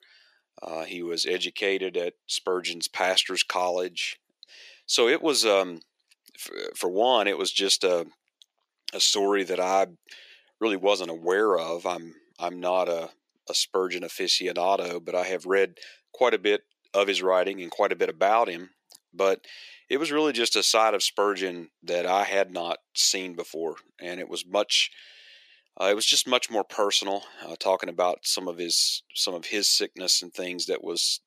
Uh, he was educated at Spurgeon's Pastors College. So it was, um, f- for one, it was just a a story that I really wasn't aware of. I'm I'm not a, a Spurgeon aficionado, but I have read quite a bit of his writing and quite a bit about him. But it was really just a side of Spurgeon that I had not seen before, and it was much. Uh, it was just much more personal, uh, talking about some of his some of his sickness and things that was